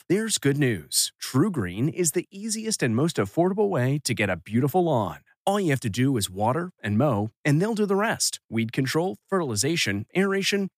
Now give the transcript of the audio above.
there's good news. True Green is the easiest and most affordable way to get a beautiful lawn. All you have to do is water and mow, and they'll do the rest: weed control, fertilization, aeration,